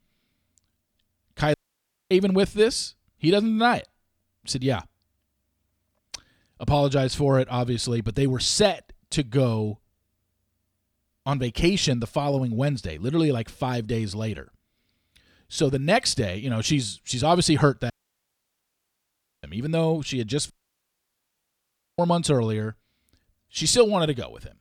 Kylie Avon with this. He doesn't deny it. She said, "Yeah." apologize for it obviously but they were set to go on vacation the following Wednesday literally like 5 days later so the next day you know she's she's obviously hurt that him even though she had just found 4 months earlier she still wanted to go with him